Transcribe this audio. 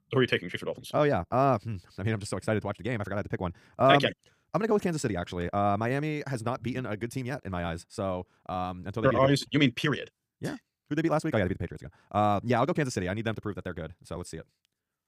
so who are you taking chiefs or dolphins oh yeah uh, hmm. i mean i'm just so excited to watch the game i forgot i had to pick one um, I can. i'm going to go with kansas city actually uh, miami has not beaten a good team yet in my eyes so um. Until they, Your beat eyes, good- you mean period? Yeah. Who would they beat last week? Oh yeah, they beat the Patriots again. Uh. Yeah. I'll go Kansas City. I need them to prove that they're good. So let's see it.